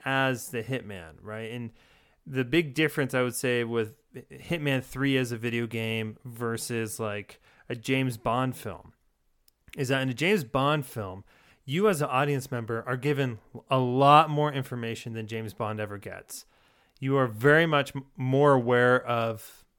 as the Hitman, right? And the big difference, I would say, with Hitman 3 as a video game versus like a James Bond film is that in a James Bond film, you as an audience member are given a lot more information than James Bond ever gets. You are very much m- more aware of.